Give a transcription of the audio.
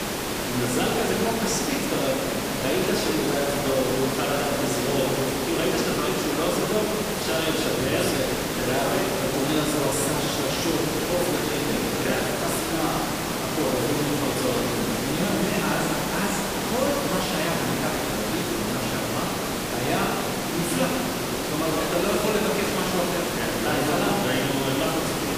הוא נזל כזה כמו כספית, זאת אומרת, כן. ראית שהוא יודע לחדור, והוא יוכל לדעת לזרוק, והוא... כאילו ראית שאת הדברים שהוא לא עושה טוב, אפשר יהיה לשפר, הוא יעשה, ואז בטורניר הדברים... הזה הוא עשה שלשות אוף דה דריבל, אתה יודע, אחרי חסימה, הכל, הוביל מתפרצות, בדיוק, אז אני אומר, מאז, ואז כל מה שהיה במכבי תל אביב, בעונה שעברה, היה נפלא, mm-hmm. זאת אומרת, אתה לא יכול לבקש משהו אחר, כן, בהתחלה, והיינו, הנמכנו והיינו, ציפיות,